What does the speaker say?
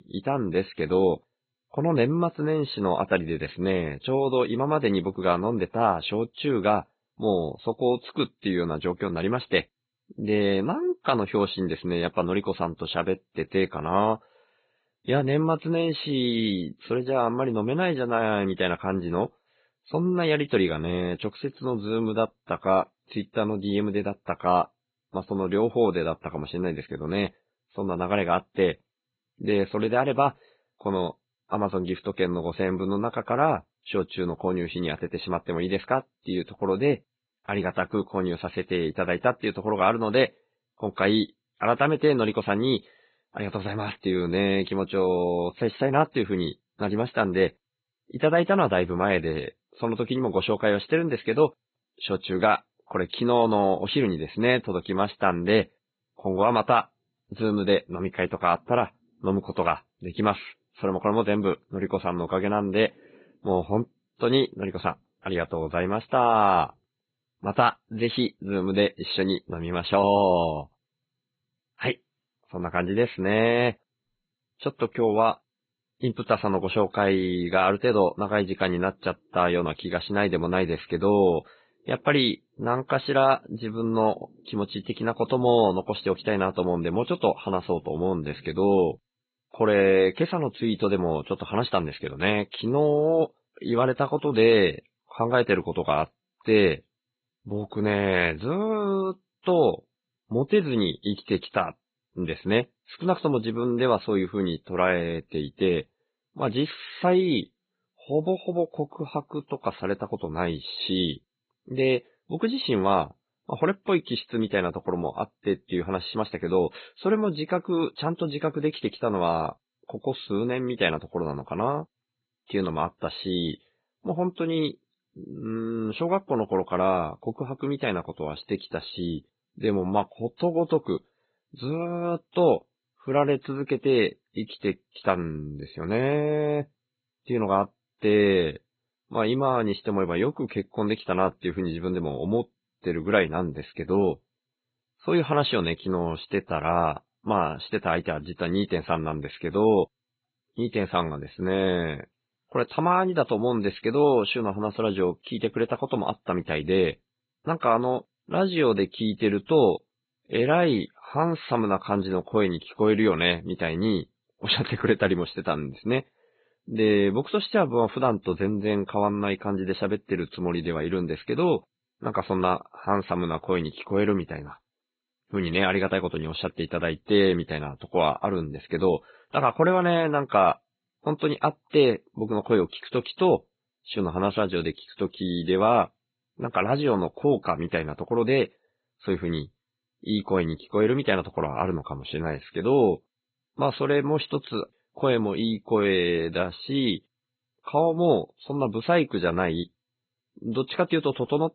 いたんですけど、この年末年始のあたりでですね、ちょうど今までに僕が飲んでた焼酎が、もう底をつくっていうような状況になりまして。で、なんかの表紙にですね、やっぱのりこさんと喋っててかな。いや、年末年始、それじゃああんまり飲めないじゃない、みたいな感じの。そんなやりとりがね、直接のズームだったか、ツイッターの DM でだったか、まあ、その両方でだったかもしれないですけどね。そんな流れがあって。で、それであれば、この、Amazon ギフト券の5000円分の中から、焼酎の購入費に当ててしまってもいいですかっていうところで、ありがたく購入させていただいたっていうところがあるので、今回、改めてのりこさんに、ありがとうございますっていうね、気持ちをお伝えしたいなっていうふうになりましたんで、いただいたのはだいぶ前で、その時にもご紹介はしてるんですけど、焼酎が、これ昨日のお昼にですね、届きましたんで、今後はまた、ズームで飲み会とかあったら、飲むことができます。それもこれも全部、のりこさんのおかげなんで、もう本当に、のりこさん、ありがとうございました。また、ぜひ、ズームで一緒に飲みましょう。はい。そんな感じですね。ちょっと今日は、インプッターさんのご紹介がある程度、長い時間になっちゃったような気がしないでもないですけど、やっぱり、なんかしら、自分の気持ち的なことも残しておきたいなと思うんで、もうちょっと話そうと思うんですけど、これ、今朝のツイートでもちょっと話したんですけどね、昨日言われたことで考えてることがあって、僕ね、ずっとモテずに生きてきたんですね。少なくとも自分ではそういうふうに捉えていて、まあ実際、ほぼほぼ告白とかされたことないし、で、僕自身は、まあ、惚れっぽい気質みたいなところもあってっていう話しましたけど、それも自覚、ちゃんと自覚できてきたのは、ここ数年みたいなところなのかなっていうのもあったし、もう本当に、うん、小学校の頃から告白みたいなことはしてきたし、でもまあ、ことごとく、ずっと振られ続けて生きてきたんですよね。っていうのがあって、まあ、今にしても言えばよく結婚できたなっていうふうに自分でも思って、ってるぐらいなんですけど、そういう話をね、昨日してたら、まあしてた相手は実は2.3なんですけど、2.3がですね、これたまーにだと思うんですけど、週の話すラジオを聞いてくれたこともあったみたいで、なんかあの、ラジオで聞いてると、えらい、ハンサムな感じの声に聞こえるよね、みたいにおっしゃってくれたりもしてたんですね。で、僕としては,は普段と全然変わんない感じで喋ってるつもりではいるんですけど、なんかそんなハンサムな声に聞こえるみたいなふうにね、ありがたいことにおっしゃっていただいてみたいなとこはあるんですけど、だからこれはね、なんか本当にあって僕の声を聞くときと、週の話ラジオで聞くときでは、なんかラジオの効果みたいなところで、そういうふうにいい声に聞こえるみたいなところはあるのかもしれないですけど、まあそれも一つ声もいい声だし、顔もそんな不細工じゃない、どっちかっていうと整っ